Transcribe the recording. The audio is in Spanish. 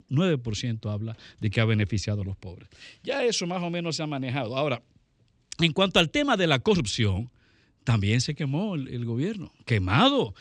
9% habla de que ha beneficiado a los pobres. Ya eso más o menos se ha manejado. Ahora, en cuanto al tema de la corrupción... También se quemó el gobierno, quemado,